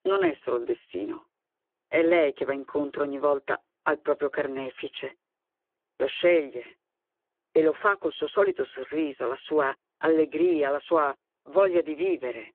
Non è solo il destino, è lei che va incontro ogni volta al proprio carnefice, lo sceglie e lo fa col suo solito sorriso, la sua allegria la sua voglia di vivere